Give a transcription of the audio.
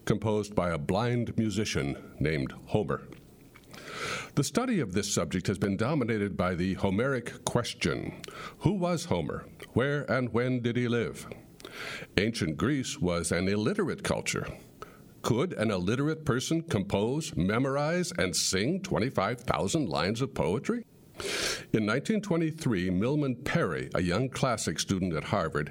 composed by a blind musician named Homer. The study of this subject has been dominated by the Homeric question Who was Homer? Where and when did he live? Ancient Greece was an illiterate culture. Could an illiterate person compose, memorize, and sing 25,000 lines of poetry? In 1923, Milman Perry, a young classic student at Harvard,